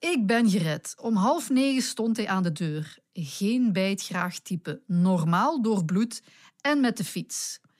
Ik ben gered. Om half negen stond hij aan de deur. Geen bijtgraagtype, normaal, door bloed en met de fiets.